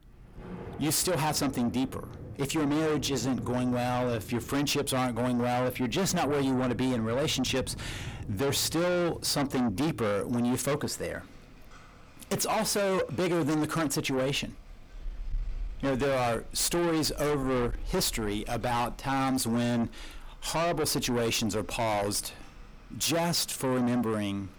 you still have something deeper. If your marriage isn't going well, if your friendships aren't going well, if you're just not where you want to be in relationships, there's still something deeper when you focus there. It's also bigger than the current situation. You know, there are stories over history about times when horrible situations are paused. Just for remembering